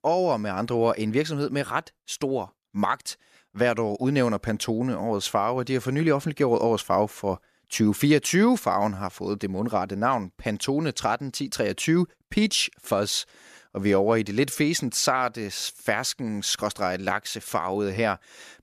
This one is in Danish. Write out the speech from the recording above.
Over med andre ord en virksomhed med ret stor magt. Hvert år udnævner Pantone årets farve, og de har for nylig offentliggjort årets farve for 2024. Farven har fået det mundrette navn Pantone 131023 Peach Fuzz. Og vi er over i det lidt fæsende, sarte, fersken, laksefarvede her.